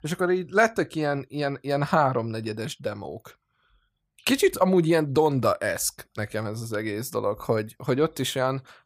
és akkor így lettek ilyen, ilyen, ilyen háromnegyedes demók. Kicsit amúgy ilyen Donda-eszk nekem ez az egész dolog, hogy, hogy ott is ilyen,